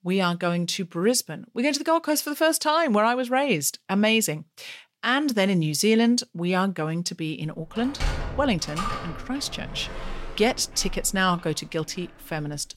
we are going to brisbane. we're going to the gold coast for the first time, where i was raised. amazing. And then in New Zealand, we are going to be in Auckland, Wellington, and Christchurch. Get tickets now. Go to